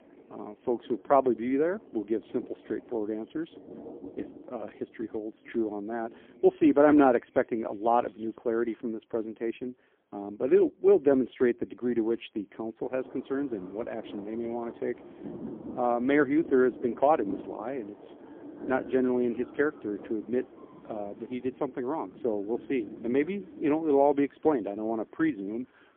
folks who will probably be there, will give simple, straightforward answers. If uh, history holds true on that, we'll see. But I'm not expecting a lot of new clarity from this presentation. Um, but it will demonstrate the degree to which the council has concerns and what action they may want to take. Uh, mayor Huther has been caught in this lie, and it's not generally in his character to admit. Uh, that he did something wrong. So we'll see. And maybe, you know, it'll all be explained. I don't want to presume,